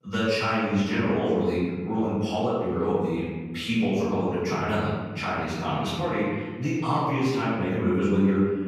the chinese generals or the ruling politburo of the people's republic of china and the chinese communist party the obvious time to make a move is when your